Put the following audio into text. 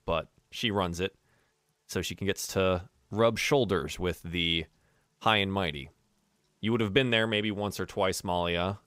but she runs it so she can get to rub shoulders with the high and mighty. You would have been there maybe once or twice, Malia,